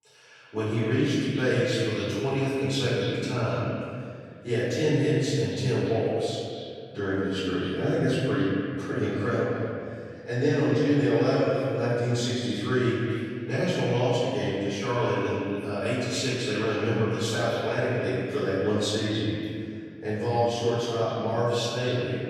when he reached base for the 20th consecutive time he had 10 hits and 10 walks during the streak i think that's pretty pretty incredible and then on June the eleventh, nineteen sixty-three, Nashville lost a game to Charlotte in uh, eight to six. They were a member of the South Atlantic League for that one season. And Vol's shortstop Marv Staley